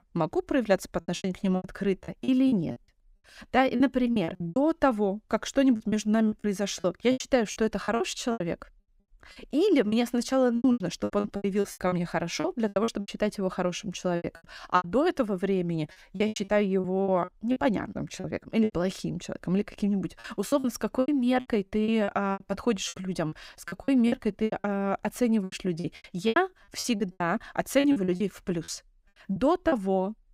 могу проявляться по отношению к нему открыто или нет? Да, и, например, до того, как что-нибудь между нами произошло, я считаю, что это хороший человек, или мне сначала нужно, чтобы он проявился ко мне хорошо для того, чтобы считать его хорошим человеком. А до этого времени я считаю его непонятным человеком или плохим человеком или каким-нибудь. Условно, с какой меркой ты а, подходишь к людям, с какой меркой ты а, оцениваешь людей. Я всегда оцениваю людей в плюс. До того,